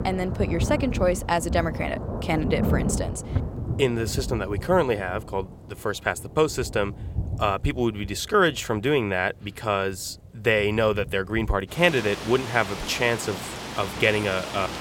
and then put your second choice as a democrat candidate for instance. in the system that we currently have called the first-past-the-post system uh, people would be discouraged from doing that because they know that their green party candidate wouldn't have a chance of of getting a, a,